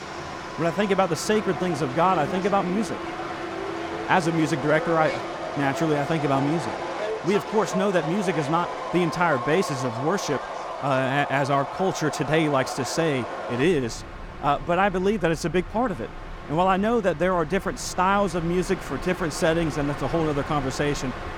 When I think about the sacred things of God, I think about music. As a music director, I, naturally, I think about music. We, of course, know that music is not the entire basis of worship, uh, as our culture today likes to say it is, uh, but I believe that it's a big part of it. And while I know that there are different styles of music for different settings, and that's a whole other conversation,